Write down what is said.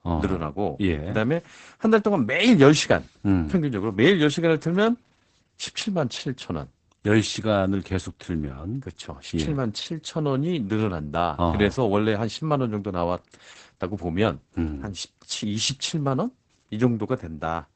늘어나고 예. 그다음에 한달 동안 매일 10시간. 음. 평균적으로 매일 10시간을 틀면 17만 7천 원. 10시간을 계속 틀면. 그렇죠 17만 예. 7천 원이 늘어난다. 어. 그래서 원래 한 10만 원 정도 나왔다고 보면, 음. 한 17, 27만 원? 이 정도가 된다.